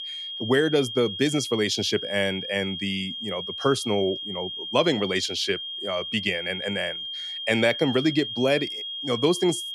where does the business relationship end and the you know the personal you know loving relationship uh, begin and, and end and that can really get bled in, you know those things